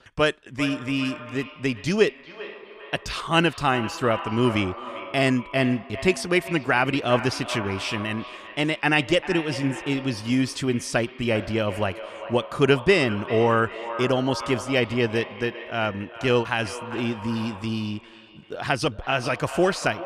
but the the, the they do it a ton of times throughout the movie and and it takes away from the gravity of the situation and and and i get that it was in, it was used to incite the idea of like what could have been or it almost gives the idea that that um, gill has the the, the has a as like a foresight